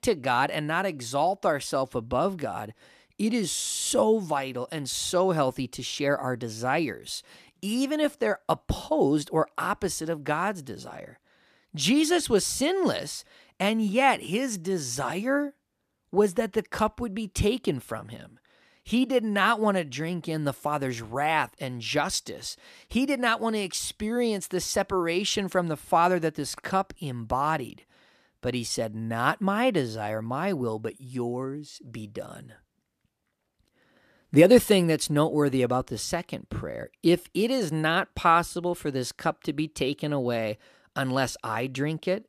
to God and not exalt ourselves above God, it is so vital and so healthy to share our desires, even if they're opposed or opposite of God's desire. Jesus was sinless, and yet his desire was that the cup would be taken from him. He did not want to drink in the Father's wrath and justice. He did not want to experience the separation from the Father that this cup embodied. But he said, Not my desire, my will, but yours be done. The other thing that's noteworthy about the second prayer if it is not possible for this cup to be taken away unless I drink it,